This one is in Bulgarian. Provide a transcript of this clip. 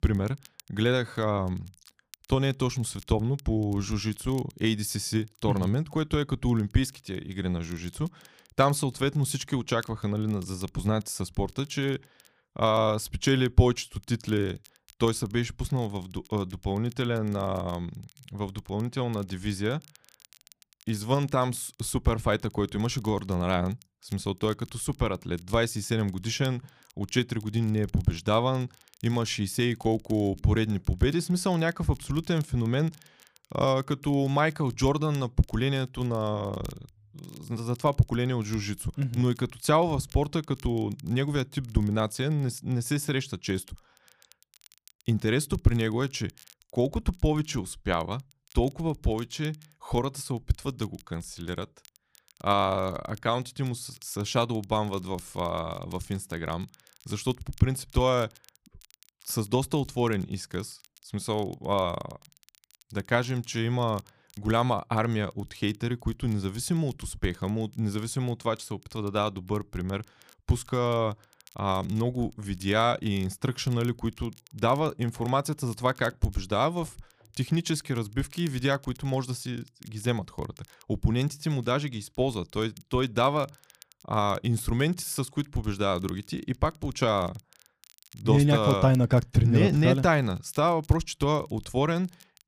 пример. Гледах, а, то не е точно световно, по жужицу ADCC mm-hmm. торнамент, който което е като олимпийските игри на жужицу. Там съответно всички очакваха, нали, за запознати с спорта, че а, спечели повечето титли той се беше пуснал. В допълнителна, в допълнителна дивизия. Извън там суперфайта, който имаше Гордън Райан. В смисъл той е като супер атлет, 27 годишен, от 4 години не е побеждаван. има 60 и колко поредни победи. В смисъл някакъв абсолютен феномен, като Майкъл Джордан на поколението на. за това поколение от Жюжицо. Но и като цяло в спорта като неговия тип доминация не, не се среща често. Интересното при него е, че колкото повече успява, толкова повече хората се опитват да го канцелират. Акаунтите му са шадо обамват в, в Instagram, защото по принцип той е с доста отворен изказ. В смисъл, а, да кажем, че има голяма армия от хейтери, които независимо от успеха му, независимо от това, че се опитва да дава добър пример, пуска а, uh, много видеа и инструкшена, които дава информацията за това как побеждава в технически разбивки и видеа, които може да си ги вземат хората. Опонентите му даже ги използват. Той, той дава uh, инструменти, с които побеждава другите и пак получава не доста... Не е някаква тайна как тренира. Не, не е тайна. Става въпрос, че той е отворен